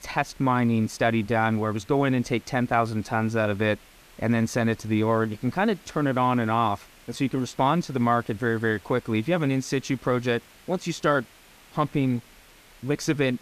test mining study done where it was go in and take ten thousand tons out of it and then send it to the ore you can kind of turn it on and off and so you can respond to the market very very quickly if you have an in situ project once you start pumping licks